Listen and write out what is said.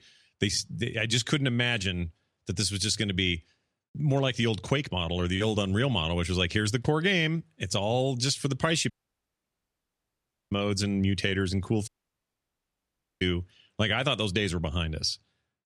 they, they i just couldn't imagine that this was just going to be more like the old quake model or the old unreal model, which was like, here's the core game. it's all just for the price you modes and mutators and cool things, too. like I thought those days were behind us